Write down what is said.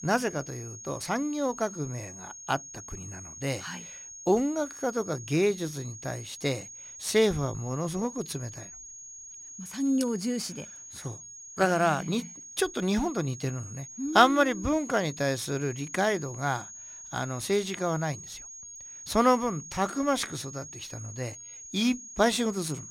なぜかというと産業革命があった国なので、はい、音楽家とか芸術に対して政府はものすごく冷たいの。まあ、産業重視でそうだからにちょっと日本と似てるのねんあんまり文化に対する理解度があの政治家はないんですよ。そのの分たたくくましく育っってきたのでいっぱいぱ仕事する